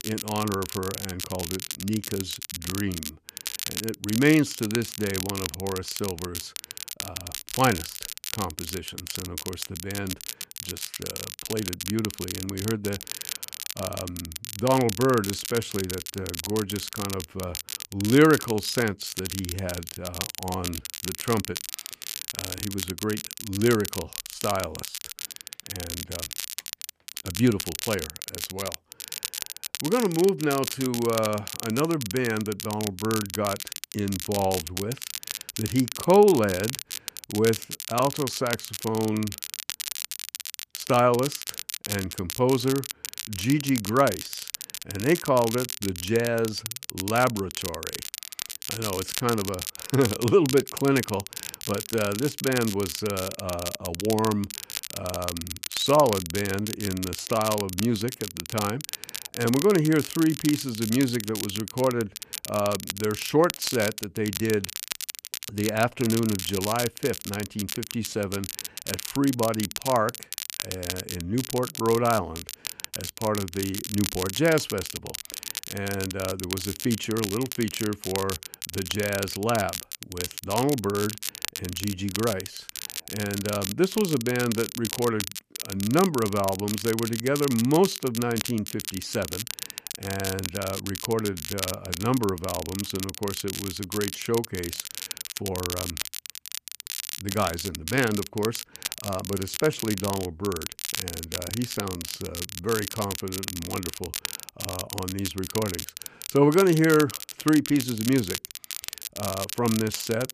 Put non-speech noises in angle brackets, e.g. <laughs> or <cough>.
in honor of her and called it nika's dream and it remains to this day one of horace silver's uh, finest compositions and of course the band just uh, played it beautifully and we heard that um, donald byrd especially that uh, gorgeous kind of uh, lyrical sense that he had uh, on the trumpet uh, he was a great lyrical stylist and uh, a beautiful player as well. We're going to move now to uh, another band that Donald Byrd got involved with that he co led with alto saxophone stylist and composer Gigi Grice. And they called it the Jazz Laboratory. I know it's kind of a, <laughs> a little bit clinical. But uh, this band was uh, a warm, um, solid band in the style of music at the time, and we're going to hear three pieces of music that was recorded. Uh, their short set that they did the afternoon of July 5th, 1957, at Freebody Park uh, in Newport, Rhode Island, as part of the Newport Jazz Festival, and uh, there was a feature, a little feature for the Jazz Lab with Donald Byrd and Gigi Grice, and um, this was a band that recorded a number of albums. They were together most of 1957 and uh, recorded uh, a number of albums, and of course it was a great showcase for um, the guys in the band, of course, uh, but especially Donald Byrd, and uh, he sounds uh, very confident and wonderful uh, on these recordings. So we're going to hear three pieces of music. Uh, from this set,